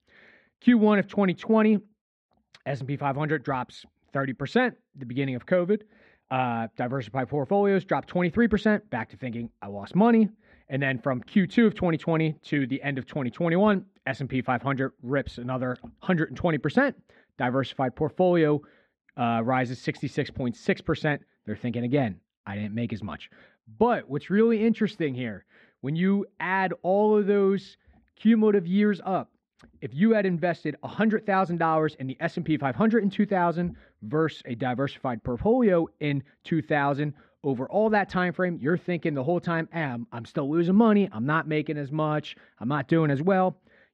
q1 of 2020 s&p 500 drops 30% the beginning of covid uh, diversified portfolios drop 23% back to thinking i lost money and then from q2 of 2020 to the end of 2021 s&p 500 rips another 120% diversified portfolio uh, rises 66.6% they're thinking again i didn't make as much but what's really interesting here when you add all of those cumulative years up if you had invested hundred thousand dollars in the S and P five hundred in two thousand versus a diversified portfolio in two thousand over all that time frame, you're thinking the whole time, "Am eh, I'm still losing money? I'm not making as much. I'm not doing as well."